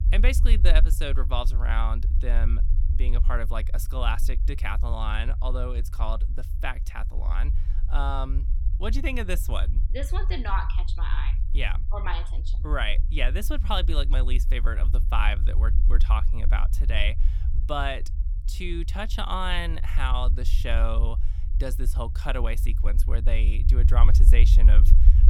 and basically the episode revolves around them being a part of like a scholastic decathlon, although it's called the factathlon. Um, what do you think of this one? This one did not catch my eye. Yeah. Or my attention. Right. Yeah. This would probably be like my least favorite of the five that we're we're talking about today, but. To touch on how the show does this whole cutaway sequence where they do a dramatization of